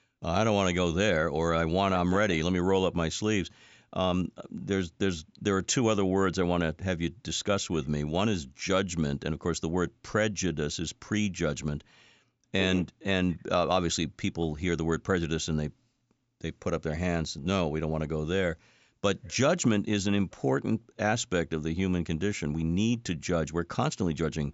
i don't want to go there or i want, i'm ready, let me roll up my sleeves. Um, there's, there's, there are two other words i want to have you discuss with me. one is judgment and, of course, the word prejudice is prejudgment. and, yeah. and uh, obviously, people hear the word prejudice and they, they put up their hands, no, we don't want to go there. But judgment is an important aspect of the human condition. We need to judge. We're constantly judging,